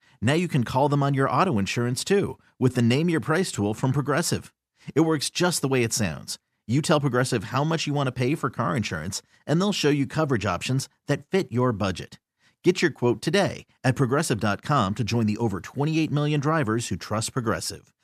now you can call them on your auto insurance too with the name your price tool from progressive it works just the way it sounds you tell Progressive how much you want to pay for car insurance, and they'll show you coverage options that fit your budget. Get your quote today at progressive.com to join the over 28 million drivers who trust Progressive.